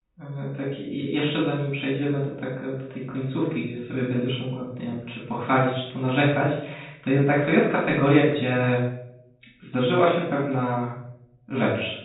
Tak, jeszcze zanim przejdziemy do, tego, do tej końcówki, gdzie sobie będziesz mógł, nie wiem, czy pochwalić, czy ponarzekać, to jednak to jest kategoria, gdzie zdarzyła się pewna rzecz,